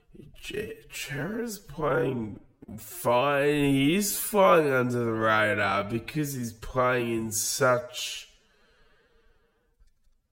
Chera's playing fine. He is flying under the radar because he's playing in such,